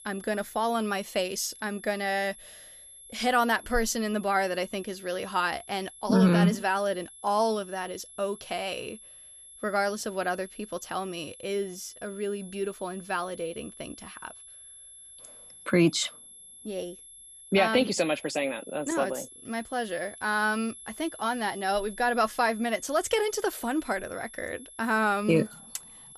I'm going to fall on my face. I'm going to hit on that person in the bar that I think is really hot. And all mm-hmm. of that is valid and all of that is okay, regardless of what other people tell me, is a really beautiful and validating thing to have. Preach. Yay. Yeah, um, thank you so much for saying that. That's no, lovely. It's my pleasure. Um, I think on that note, we've got about five minutes, so let's get into the fun part of the record. Um,